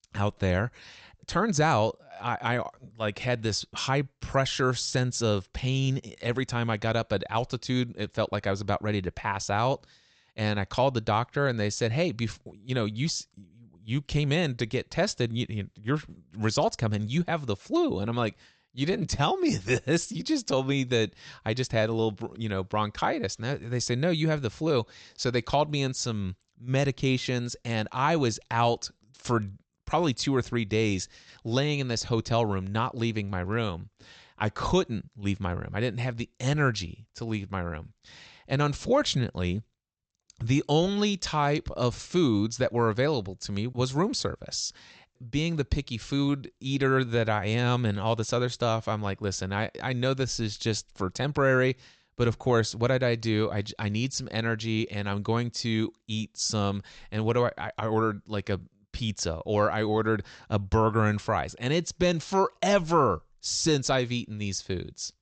out there it turns out I, I like had this high pressure sense of pain every time i got up at altitude it felt like i was about ready to pass out and i called the doctor and they said hey before, you know you, you came in to get tested your results come in you have the flu and i'm like you didn't tell me this you just told me that i just had a little you know bronchitis and they said no you have the flu so they called me in some medications and i was out for probably two or three days laying in this hotel room not leaving my room i couldn't leave my room i didn't have the energy to leave my room and unfortunately the only type of foods that were available to me was room service being the picky food eater that I am and all this other stuff, I'm like, listen, I, I know this is just for temporary, but of course, what did I do? I, I need some energy and I'm going to eat some. And what do I, I? I ordered like a pizza or I ordered a burger and fries. And it's been forever since I've eaten these foods.